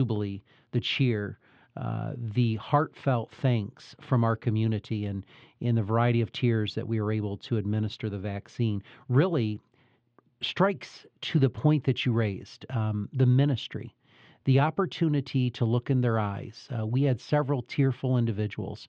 the cheer, uh, the heartfelt thanks from our community, and in the variety of tears that we were able to administer the vaccine, really strikes to the point that you raised um, the ministry the opportunity to look in their eyes. Uh, we had several tearful individuals